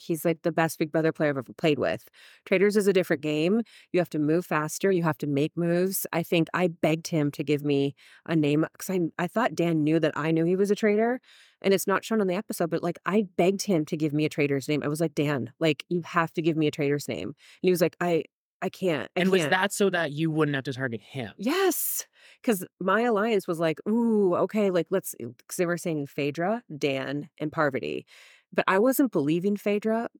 he's, like, the best Big Brother player I've ever played with. Traders is a different game. You have to move faster. You have to make moves. I think I begged him to give me a name. Because I, I thought Dan knew that I knew he was a trader. And it's not shown on the episode. But, like, I begged him to give me a traitor's name. I was like, Dan, like, you have to give me a traitor's name. And he was like, I... I can't. I and was can't. that so that you wouldn't have to target him? Yes. Because my alliance was like, ooh, okay, like let's, because they were saying Phaedra, Dan, and Parvati. But I wasn't believing Phaedra,